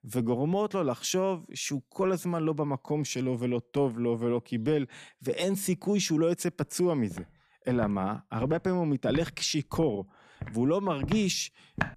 וגורמות לו לחשוב שהוא כל הזמן לא במקום שלו ולא טוב לו ולא קיבל ואין סיכוי שהוא לא יצא פצוע מזה. אלא מה? הרבה פעמים הוא מתהלך כשיכור והוא לא מרגיש